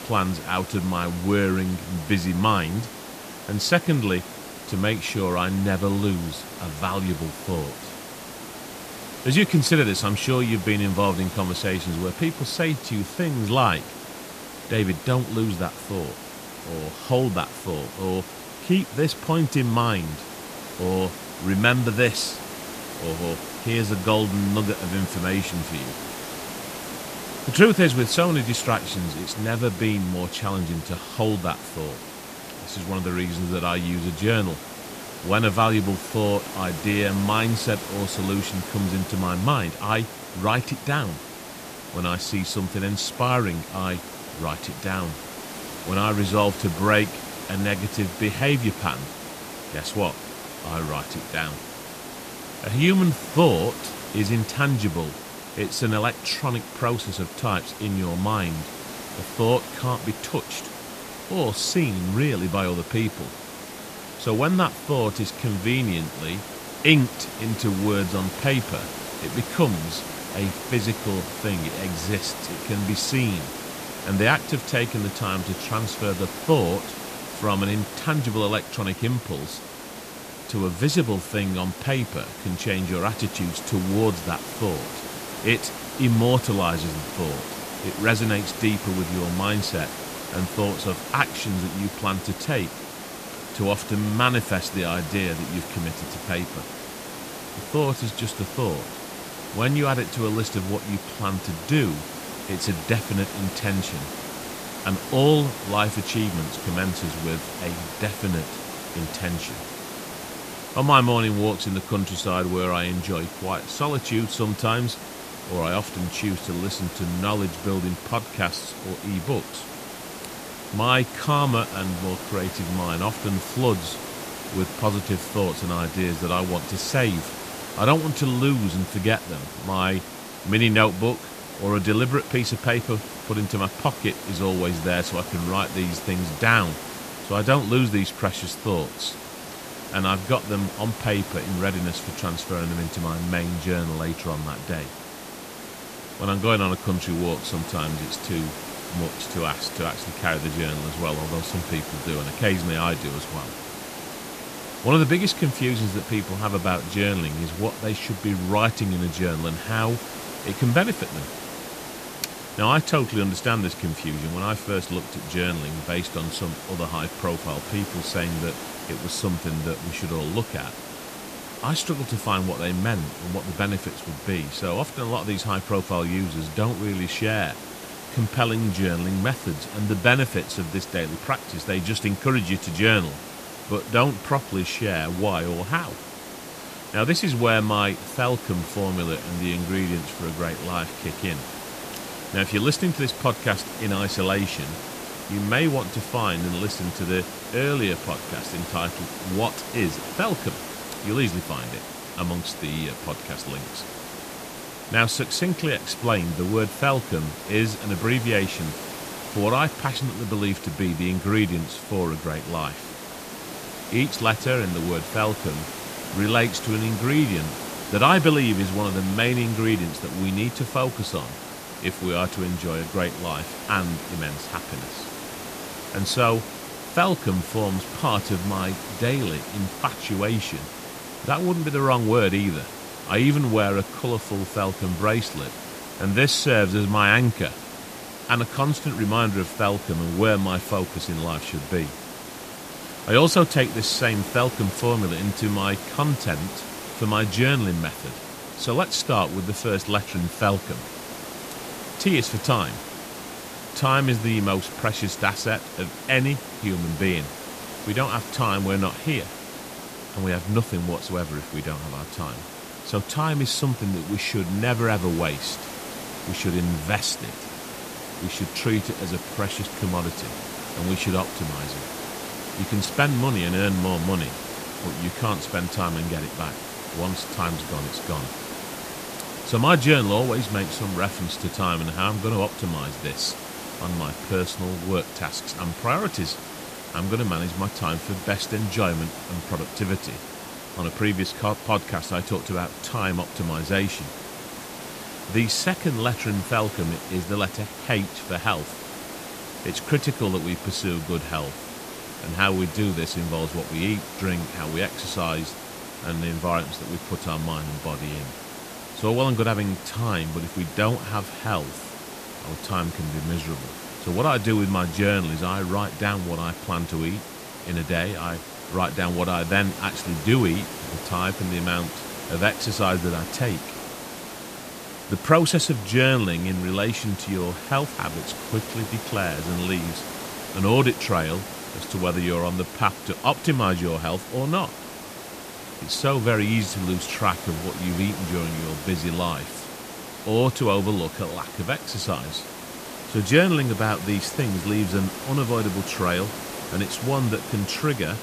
plans out of my whirring and busy mind, and secondly to make sure I never lose a valuable thought. As you consider this, I'm sure you've been involved in conversations where people say to you things like, David, don't lose that thought, or hold that thought, or keep this point in mind, or remember this, or here's a golden nugget of information for you. The truth is, with so many distractions, it's never been more challenging to hold that thought. This is one of the reasons that I use a journal. When a valuable thought, idea, mindset or solution comes into my mind, I write it down. When I see something inspiring, I write it down. When I resolve to break a negative behavior pattern, guess what? I write it down. A human thought is intangible. It's an electronic process of types in your mind. A thought can't be touched. Or seen really by other people. So when that thought is conveniently inked into words on paper, it becomes a physical thing. It exists. It can be seen. And the act of taking the time to transfer the thought from an intangible electronic impulse to a visible thing on paper can change your attitudes towards that thought. It immortalizes the thought. It resonates deeper with your mindset and thoughts of actions that you plan to take to often manifest the idea that you've committed to paper a thought is just a thought when you add it to a list of what you plan to do it's a definite intention and all life achievements commences with a definite intention. on my morning walks in the countryside where i enjoy quiet solitude sometimes or i often choose to listen to knowledge building podcasts or e books. My calmer and more creative mind often floods with positive thoughts and ideas that I want to save. I don't want to lose and forget them. My mini notebook or a deliberate piece of paper put into my pocket is always there so I can write these things down. So I don't lose these precious thoughts. And I've got them on paper in readiness for transferring them into my main journal later on that day. When I'm going on a country walk, sometimes it's too. Much to ask to actually carry the journal as well, although some people do, and occasionally I do as well. One of the biggest confusions that people have about journaling is what they should be writing in a journal and how it can benefit them. Now, I totally understand this confusion. When I first looked at journaling based on some other high profile people saying that it was something that we should all look at, I struggled to find what they meant and what the benefits would be. So often, a lot of these high profile users don't really share. Compelling journaling methods and the benefits of this daily practice. They just encourage you to journal, but don't properly share why or how. Now, this is where my Thelcom formula and the ingredients for a great life kick in. Now, if you're listening to this podcast in isolation, you may want to find and listen to the earlier podcast entitled What is Thelcom? You'll easily find it amongst the podcast links. Now, succinctly explained, the word Thelcum is an abbreviation for what I passionately believe to be the ingredients for a great life. Each letter in the word Thelcum relates to an ingredient that I believe is one of the main ingredients that we need to focus on if we are to enjoy a great life and immense happiness. And so, Thelcum forms part of my daily infatuation. That wouldn't be the wrong word either. I even wear a colourful falcon bracelet and this serves as my anchor and a constant reminder of falcon and where my focus in life should be. I also take this same falcon formula into my content for my journaling method. So let's start with the first letter in falcon. T is for time. Time is the most precious asset of any human being. If we don't have time we're not here and we have nothing whatsoever if we don't have our time. So time is something that we should never ever waste. We should invest it. We should treat it as a precious commodity and we should optimise it. You can spend money and earn more money, but you can't spend time and get it back. Once time's gone, it's gone. So my journal always makes some reference to time and how I'm going to optimise this on my personal work tasks and priorities. How I'm going to manage my time for best enjoyment and productivity on a previous podcast i talked about time optimization the second letter in falcom is the letter h for health it's critical that we pursue good health and how we do this involves what we eat drink how we exercise and the environments that we put our mind and body in so while well i'm good having time but if we don't have health our time can be miserable so what i do with my journal is i write down what i plan to eat in a day i Write down what I then actually do eat, the type and the amount of exercise that I take. The process of journaling in relation to your health habits quickly declares and leaves an audit trail as to whether you're on the path to optimize your health or not. It's so very easy to lose track of what you've eaten during your busy life or to overlook a lack of exercise. So, journaling about these things leaves an unavoidable trail and it's one that can trigger.